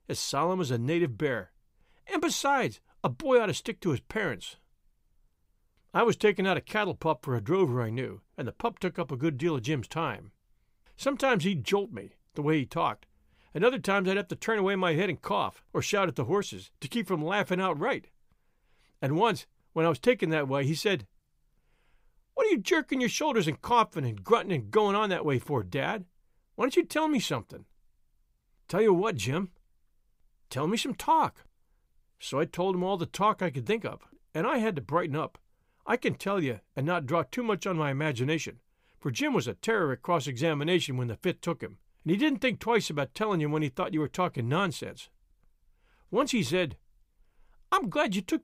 as solemn as a native bear. And besides, a boy ought to stick to his parents. I was taking out a cattle pup for a drover I knew, and the pup took up a good deal of Jim's time. Sometimes he'd jolt me, the way he talked. And other times I'd have to turn away my head and cough or shout at the horses to keep from laughing outright. And once, when I was taken that way, he said, What are you jerking your shoulders and coughing and grunting and going on that way for, Dad? Why don't you tell me something? Tell you what, Jim? Tell me some talk. So I told him all the talk I could think of, and I had to brighten up. I can tell you and not draw too much on my imagination, for Jim was a terror at cross examination when the fit took him. And he didn't think twice about telling you when he thought you were talking nonsense. Once he said, "I'm glad you took